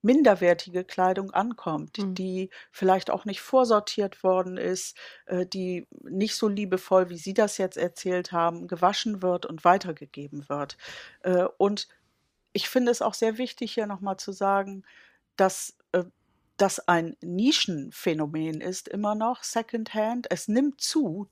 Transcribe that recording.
minderwertige Kleidung ankommt, mhm. die vielleicht auch nicht vorsortiert worden ist, die nicht so liebevoll, wie Sie das jetzt erzählt haben, gewaschen wird und weitergegeben wird. Und ich finde es auch sehr wichtig, hier nochmal zu sagen, dass das ein Nischenphänomen ist, immer noch, Secondhand. Es nimmt zu,